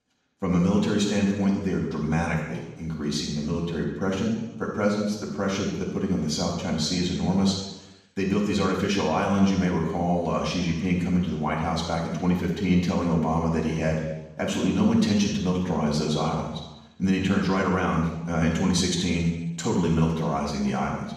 From a military standpoint, they're dramatically increasing their military pres- presence. The pressure that they're putting on the South China Sea is enormous. They built these artificial islands. You may recall uh, Xi Jinping coming to the White House back in 2015 telling Obama that he had absolutely no intention to militarize those islands. And then he turns right around uh, in 2016, totally militarizing the islands.